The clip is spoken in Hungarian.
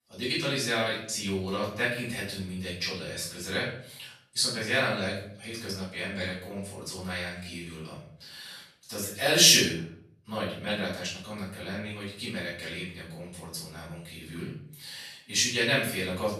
A digitalizációra tekinthetünk egy csoda eszközre, viszont ez jelenleg a hétköznapi emberek komfortzónáján kívül van. Tehát az első nagy meglátásnak annak kell lenni, hogy kimerekkel lépni a komfortzónámon kívül, és ugye nem félek